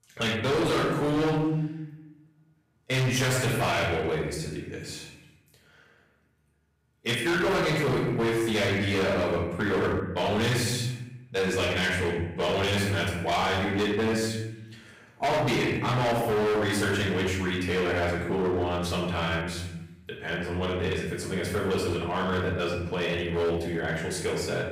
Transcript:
Like, those are cool and justifiable ways to do this. If you're going into it with the idea of a pre order bonus, that is like an actual bonus, and that's why you did this, albeit I'm all for researching which retailer has a cooler one sometimes. Depends on what it is. If it's something as frivolous as an armor that doesn't play any role to your actual skill set,